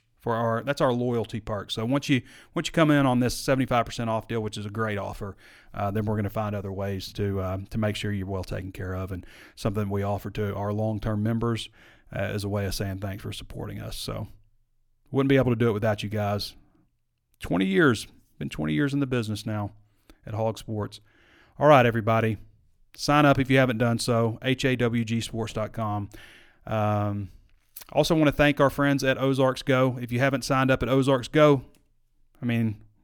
for our—that's our loyalty park. So once you once you come in on this seventy-five percent off deal, which is a great offer, uh, then we're going to find other ways to uh, to make sure you're well taken care of, and something we offer to our long-term members uh, as a way of saying thanks for supporting us. So wouldn't be able to do it without you guys. Twenty years—been twenty years in the business now at Hog Sports. All right, everybody, sign up if you haven't done so. HawgSports.com. Um, also, want to thank our friends at Ozarks Go. If you haven't signed up at Ozarks Go, I mean,